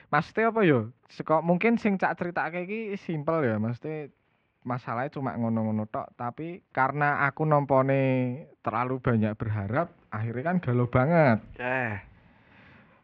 Masti apa ya? Sekok mungkin sing cak critake iki simpel ya. Masti masalahnya cuma ngono-ngono tapi karena aku nompone terlalu banyak berharap akhirnya kan galau banget eh.